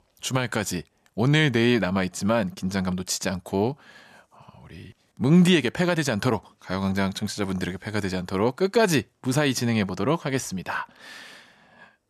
주말까지 오늘 내일 남아있지만 긴장감도 치지 않고 뭉디에게 패가 되지 않도록 가요광장 청취자분들에게 패가 되지 않도록 끝까지 무사히 진행해 보도록 하겠습니다.